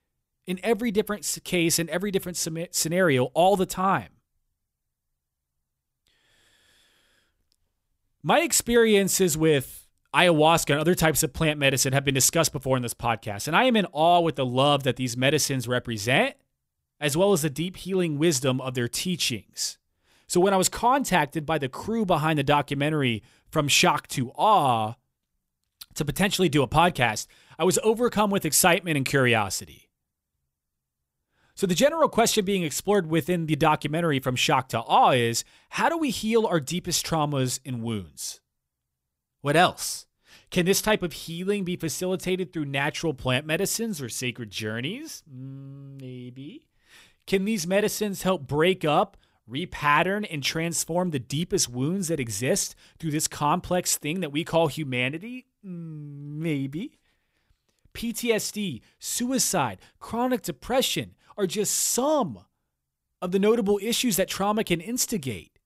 in every different case and every different scenario all the time my experiences with ayahuasca and other types of plant medicine have been discussed before in this podcast and i am in awe with the love that these medicines represent as well as the deep healing wisdom of their teachings so when i was contacted by the crew behind the documentary from shock to awe to potentially do a podcast, I was overcome with excitement and curiosity. So, the general question being explored within the documentary, From Shock to Awe, is how do we heal our deepest traumas and wounds? What else? Can this type of healing be facilitated through natural plant medicines or sacred journeys? Maybe. Can these medicines help break up? Repattern and transform the deepest wounds that exist through this complex thing that we call humanity? Maybe. PTSD, suicide, chronic depression are just some of the notable issues that trauma can instigate.